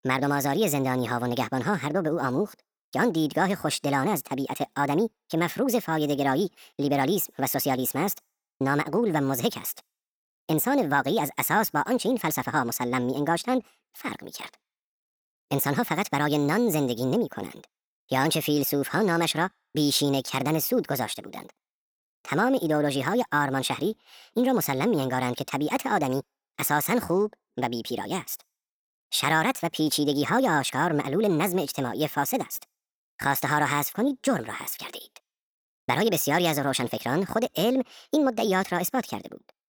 مردم آزاری زندانی ها و نگهبان ها هر دو به او آموخت که آن دیدگاه خوشدلانه از طبیعت آدمی که مفروض فایده گرایی لیبرالیسم و سوسیالیسم است نامعقول و مزهک است انسان واقعی از اساس با آنچه این فلسفه ها مسلم می انگاشتند فرق می کرد انسان ها فقط برای نان زندگی نمی کنند یا آنچه فیلسوف ها نامش را بیشینه کردن سود گذاشته بودند تمام ایدئولوژی های آرمان شهری این را مسلم می انگارند که طبیعت آدمی اساسا خوب و بی پیرایه است. شرارت و پیچیدگی های آشکار معلول نظم اجتماعی فاسد است. خواسته ها را حذف کنید جرم را حذف کرده اید. برای بسیاری از روشنفکران خود علم این مدعیات را اثبات کرده بود